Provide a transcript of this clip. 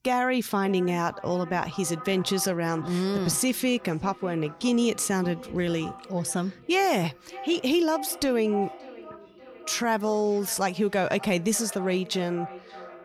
Gary, finding out all about his adventures around mm. the Pacific and Papua New Guinea. It sounded really awesome. Yeah, he he loves doing travels. Like he'll go. Okay, this is the region.